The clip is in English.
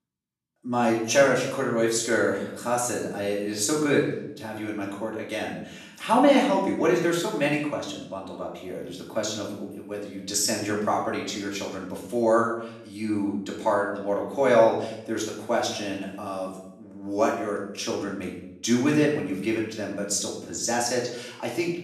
My cherished Kordoroevsker Chasid, it is so good have you in my court again. How may I help you? What is there's so many questions bundled up here. There's the question of whether you descend your property to your children before you depart the mortal coil. There's the question of what your children may do with it when you've given it to them but still possess it. I think